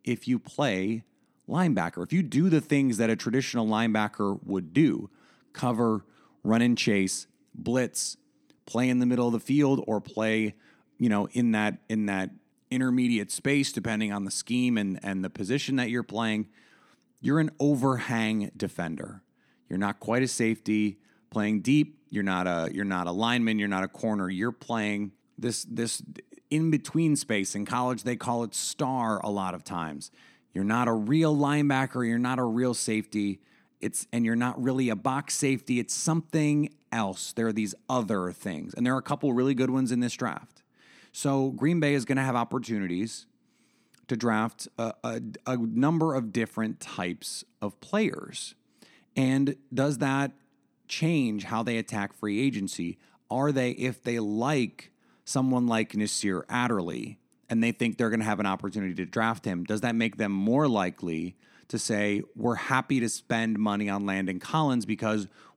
if you play linebacker if you do the things that a traditional linebacker would do, cover, run and chase, blitz, play in the middle of the field or play, you know, in that in that intermediate space depending on the scheme and and the position that you're playing, you're an overhang defender. You're not quite a safety, Playing deep, you're not a you're not a lineman, you're not a corner. You're playing this this in between space in college. They call it star a lot of times. You're not a real linebacker, you're not a real safety. It's and you're not really a box safety. It's something else. There are these other things, and there are a couple of really good ones in this draft. So Green Bay is going to have opportunities to draft a, a a number of different types of players, and does that. Change how they attack free agency? Are they, if they like someone like Nasir Adderley and they think they're going to have an opportunity to draft him, does that make them more likely to say, we're happy to spend money on Landon Collins because